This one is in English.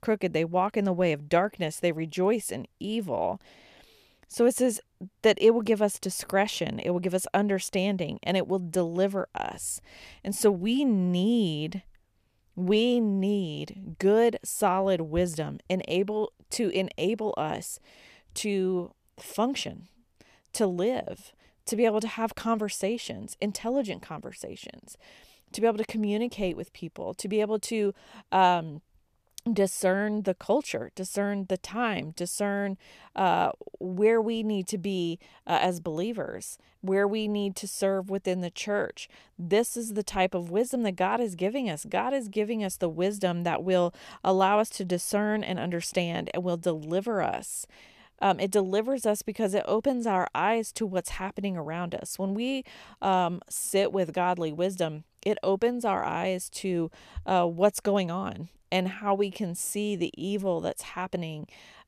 crooked, they walk in the way of darkness, they rejoice in evil. So it says that it will give us discretion, it will give us understanding, and it will deliver us. And so we need, we need good, solid wisdom enable to enable us to function, to live, to be able to have conversations, intelligent conversations, to be able to communicate with people, to be able to. Um, Discern the culture, discern the time, discern uh, where we need to be uh, as believers, where we need to serve within the church. This is the type of wisdom that God is giving us. God is giving us the wisdom that will allow us to discern and understand and will deliver us. Um, it delivers us because it opens our eyes to what's happening around us. When we um, sit with godly wisdom, it opens our eyes to uh, what's going on. And how we can see the evil that's happening.